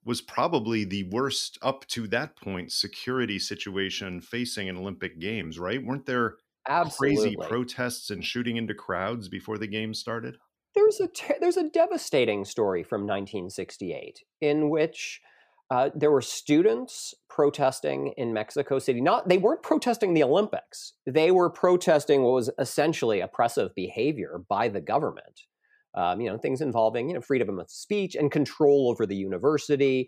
was probably the worst up to that point security situation facing in Olympic Games. Right? Weren't there Absolutely. crazy protests and shooting into crowds before the games started? There's a there's a devastating story from 1968 in which uh, there were students protesting in Mexico City. Not they weren't protesting the Olympics. They were protesting what was essentially oppressive behavior by the government. Um, you know things involving you know freedom of speech and control over the university.